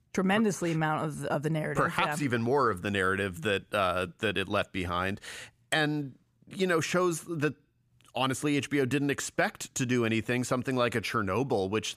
tremendously per- amount of, of the narrative, perhaps yeah. even more of the narrative that uh, that it left behind, and. You know, shows that honestly HBO didn't expect to do anything, something like a Chernobyl, which